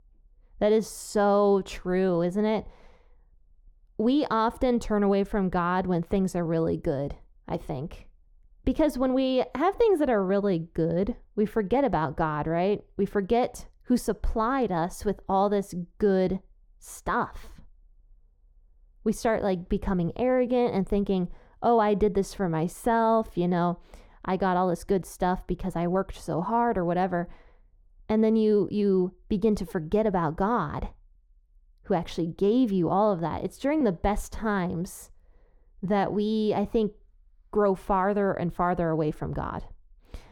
That is so true, isn't it? We often turn away from God when things are really good, I think. Because when we have things that are really good, we forget about God, right? We forget who supplied us with all this good stuff we start like becoming arrogant and thinking oh i did this for myself you know i got all this good stuff because i worked so hard or whatever and then you you begin to forget about god who actually gave you all of that it's during the best times that we i think grow farther and farther away from god